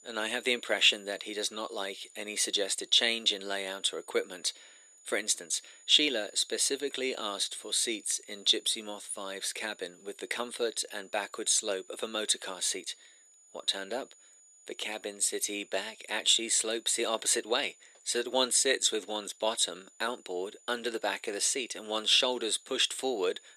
and I have the impression that he does not like any suggested change in layout or equipment. For instance Sheila specifically asked for seats in Gypsy Moth V's cabin with the comfort and backward slope of a motorcar seat what turned up the cabin city back actually slopes the opposite way so that one sits with one's bottom outboard under the back of the seat and one's shoulders pushed forward